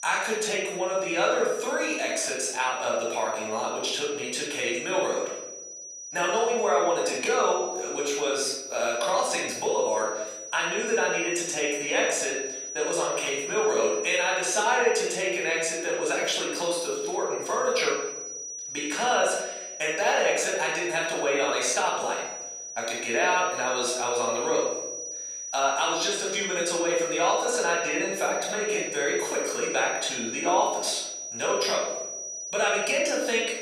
I could take one of the other three exits out of the parking lot, which took me to Cave Mill Road. Now, knowing where I wanted to go, which was uh, Crossings Boulevard, I knew that I needed to take the exit that was on Cave Mill Road, and I decided to take an exit that was actually close to Thornton Furniture because at that exit, I didn't have to wait on a stoplight. I could get out and I was, I was on the road. Uh, I was just a few minutes away from the office, and I did, in fact, make it very quickly back to the office. No trouble. But I began to think